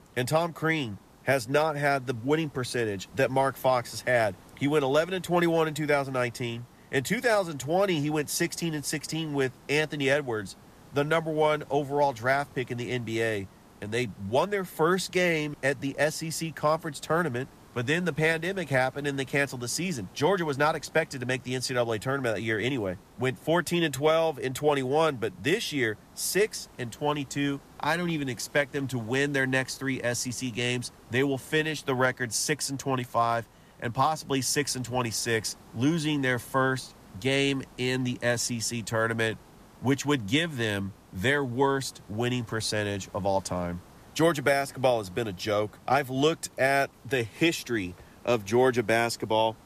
and tom crean has not had the winning percentage that mark fox has had he went 11-21 in 2019 in two thousand twenty, he went sixteen and sixteen with Anthony Edwards, the number one overall draft pick in the NBA, and they won their first game at the SEC conference tournament. But then the pandemic happened and they canceled the season. Georgia was not expected to make the NCAA tournament that year anyway. Went 14 and 12 in 21, but this year, 6 and 22. I don't even expect them to win their next three SEC games. They will finish the record 6 and 25 and possibly 6 and 26, losing their first game in the SEC tournament, which would give them their worst winning percentage of all time. Georgia basketball has been a joke. I've looked at the history of Georgia basketball